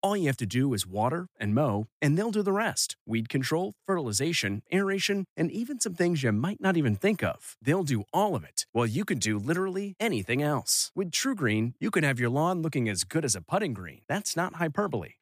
All you have to do is water and mow, and they'll do the rest: weed control, fertilization, aeration, and even some things you might not even think of. They'll do all of it, while you can do literally anything else. With True Green, you can have your lawn looking as good as a putting green. That's not hyperbole.